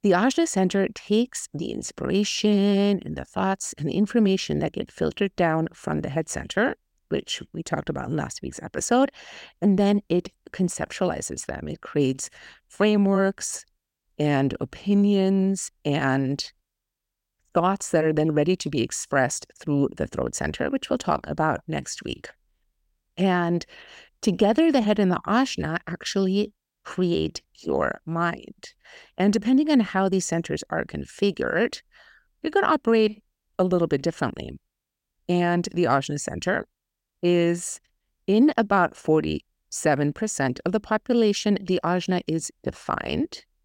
The Ajna Center takes the inspiration and the thoughts and the information that get filtered down from the head center, which we talked about in last week's episode, and then it conceptualizes them. It creates frameworks and opinions and thoughts that are then ready to be expressed through the throat center, which we'll talk about next week. And together the head and the ashna actually create your mind. And depending on how these centers are configured, you're going to operate a little bit differently. And the ajna center is in about forty 7% of the population, the Ajna is defined